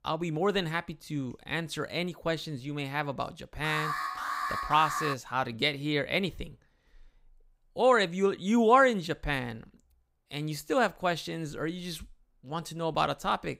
I'll be more than happy to answer any questions you may have about Japan, the process, how to get here, anything. Or if you you are in Japan and you still have questions, or you just want to know about a topic